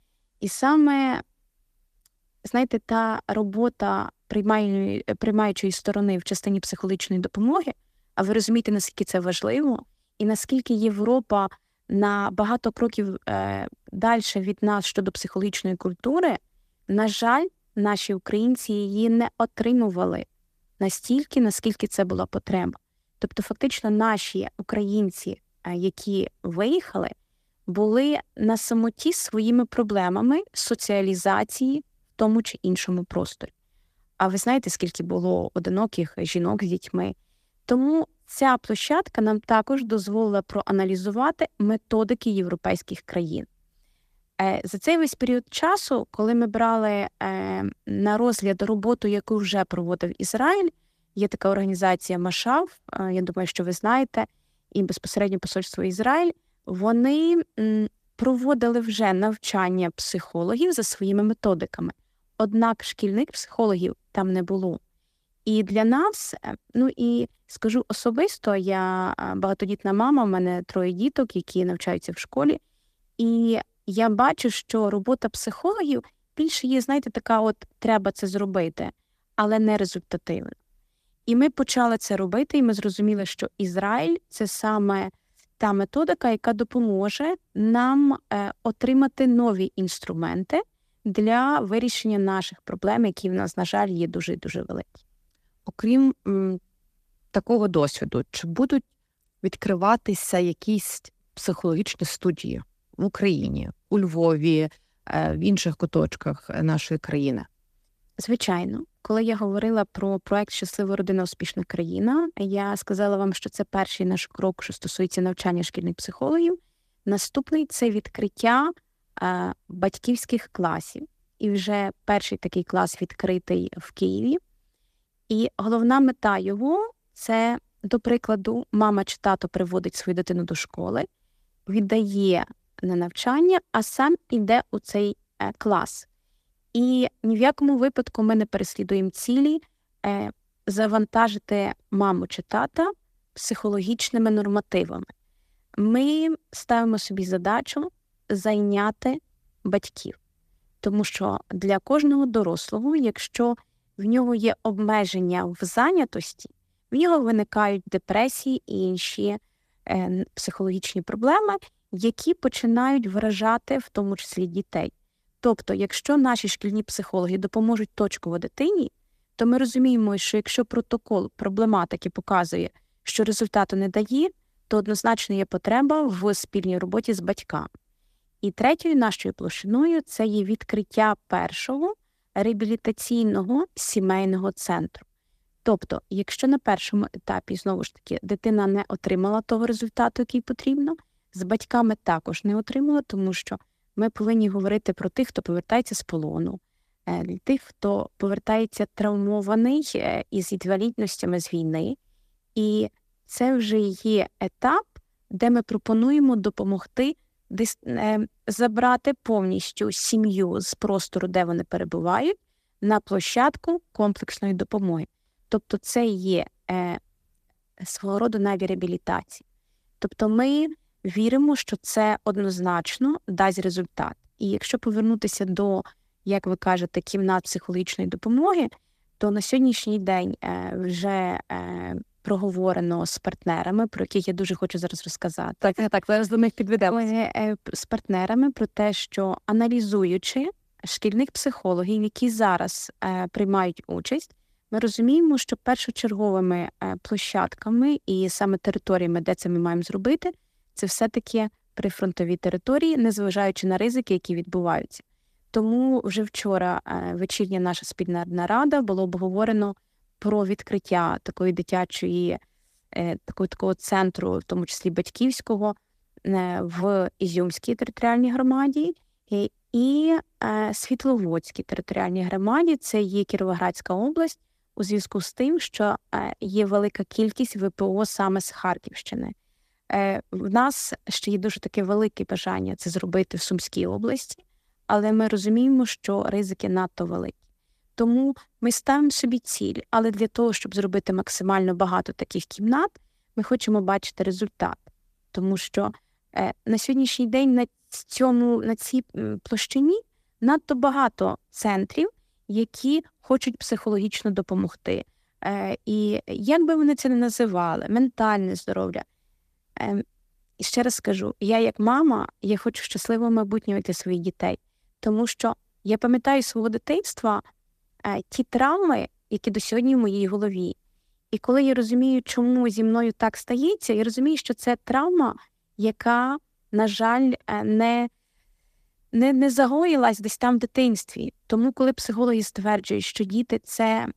І саме, знаєте, та робота приймаючої сторони в частині психологічної допомоги, а ви розумієте, наскільки це важливо, і наскільки Європа на багато кроків далі від нас щодо психологічної культури, на жаль, наші українці її не отримували настільки, наскільки це була потреба. Тобто, фактично, наші українці, які виїхали, були на самоті своїми проблемами з соціалізації в тому чи іншому просторі. А ви знаєте, скільки було одиноких жінок з дітьми? Тому ця площадка нам також дозволила проаналізувати методики європейських країн. За цей весь період часу, коли ми брали на розгляд роботу, яку вже проводив Ізраїль, є така організація МАШАВ, я думаю, що ви знаєте, і безпосередньо посольство Ізраїль вони проводили вже навчання психологів за своїми методиками. Однак шкільних психологів там не було. І для нас, ну і скажу особисто, я багатодітна мама, в мене троє діток, які навчаються в школі, і я бачу, що робота психологів більше є, знаєте, така от треба це зробити, але не результативна. І ми почали це робити, і ми зрозуміли, що Ізраїль це саме та методика, яка допоможе нам отримати нові інструменти. Для вирішення наших проблем, які в нас, на жаль, є дуже дуже великі, окрім м, такого досвіду, чи будуть відкриватися якісь психологічні студії в Україні у Львові, в інших куточках нашої країни? Звичайно, коли я говорила про проект щаслива родина, успішна країна, я сказала вам, що це перший наш крок, що стосується навчання шкільних психологів. Наступний це відкриття. Батьківських класів і вже перший такий клас відкритий в Києві. І головна мета його це, до прикладу, мама чи тато приводить свою дитину до школи, віддає на навчання, а сам йде у цей клас. І ні в якому випадку ми не переслідуємо цілі завантажити маму чи тата психологічними нормативами. Ми ставимо собі задачу. Зайняти батьків, тому що для кожного дорослого, якщо в нього є обмеження в зайнятості, в нього виникають депресії і інші психологічні проблеми, які починають вражати в тому числі дітей. Тобто, якщо наші шкільні психологи допоможуть точково дитині, то ми розуміємо, що якщо протокол проблематики показує, що результату не дає, то однозначно є потреба в спільній роботі з батьками. І третьою нашою площиною це є відкриття першого реабілітаційного сімейного центру. Тобто, якщо на першому етапі, знову ж таки, дитина не отримала того результату, який потрібно, з батьками також не отримала, тому що ми повинні говорити про тих, хто повертається з полону, тих, хто повертається травмований із інвалідністями, з війни. І це вже є етап, де ми пропонуємо допомогти забрати повністю сім'ю з простору, де вони перебувають, на площадку комплексної допомоги. Тобто, це є е, свого роду навіть реабілітації. Тобто, ми віримо, що це однозначно дасть результат. І якщо повернутися до, як ви кажете, кімнат психологічної допомоги, то на сьогоднішній день е, вже. Е, Проговорено з партнерами, про яких я дуже хочу зараз розказати. Так, так, так зараз до них підведемо з партнерами про те, що аналізуючи шкільних психологів, які зараз е, приймають участь, ми розуміємо, що першочерговими е, площадками і саме територіями, де це ми маємо зробити, це все таки прифронтові території, незважаючи на ризики, які відбуваються. Тому вже вчора е, вечірня наша спільна нарада, було обговорено. Про відкриття такої дитячої, такого центру, в тому числі Батьківського, в Ізюмській територіальній громаді і Світловодській територіальній громаді це є Кіровоградська область у зв'язку з тим, що є велика кількість ВПО саме з Харківщини. У нас ще є дуже таке велике бажання це зробити в Сумській області, але ми розуміємо, що ризики надто великі. Тому ми ставимо собі ціль, але для того, щоб зробити максимально багато таких кімнат, ми хочемо бачити результат. Тому що е, на сьогоднішній день на, цьому, на цій площині надто багато центрів, які хочуть психологічно допомогти. Е, і як би вони це не називали ментальне здоров'я. Е, ще раз скажу: я як мама я хочу щасливо майбутнього для своїх дітей, тому що я пам'ятаю свого дитинства. Ті травми, які до сьогодні в моїй голові. І коли я розумію, чому зі мною так стається, я розумію, що це травма, яка, на жаль, не, не, не загоїлась десь там в дитинстві. Тому, коли психологи стверджують, що діти це